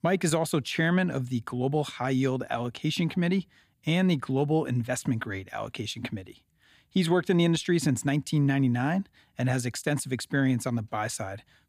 Mike is also chairman of the Global High Yield Allocation Committee and the Global Investment Grade Allocation Committee. He's worked in the industry since 1999 and has extensive experience on the buy side,